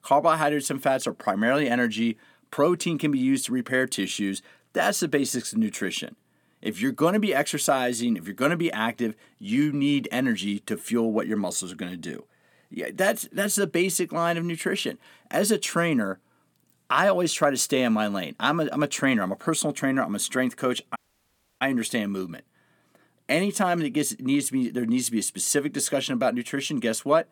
Carbohydrates and fats are primarily energy. Protein can be used to repair tissues. That's the basics of nutrition. If you're going to be exercising, if you're going to be active, you need energy to fuel what your muscles are going to do. Yeah, that's, that's the basic line of nutrition. As a trainer. I always try to stay in my lane. I'm a, I'm a trainer. I'm a personal trainer. I'm a strength coach. I understand movement. Anytime it, gets, it needs to be, there needs to be a specific discussion about nutrition, guess what?